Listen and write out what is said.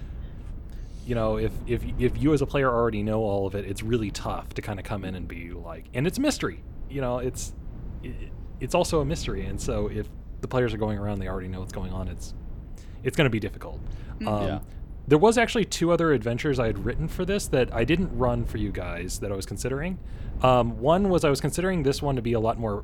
you know if if if you as a player already know all of it it's really tough to kind of come in and be like and it's a mystery you know it's it's also a mystery, and so if the players are going around, they already know what's going on. It's, it's going to be difficult. Um, yeah. There was actually two other adventures I had written for this that I didn't run for you guys that I was considering. Um, one was I was considering this one to be a lot more